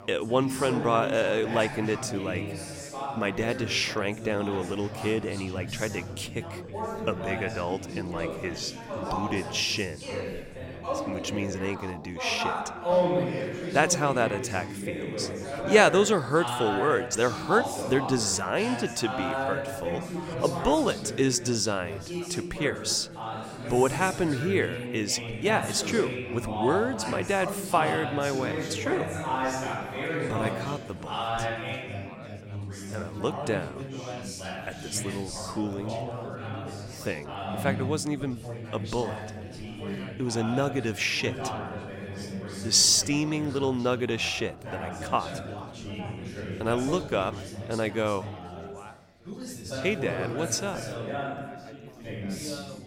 one friend brought uh, likened it to like my dad just shrank down to a little kid and he like tried to kick a big adult in like his booted shin which means it ain't gonna do shit that's how that attack feels yeah those are hurtful words they're hurt they're designed to, to be hurtful a bullet is designed to pierce but what happened here is yeah it's true with words my dad fired my way it's true but i caught the bullet and i looked down at this little cooling thing in fact it wasn't even a bullet it was a nugget of shit this steaming little nugget of shit that i caught and i look up and i go hey dad what's up